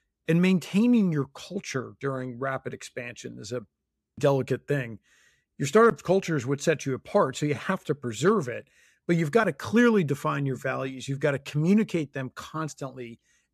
and maintaining your culture during rapid expansion is a delicate thing your startup cultures would set you apart so you have to preserve it but you've got to clearly define your values you've got to communicate them constantly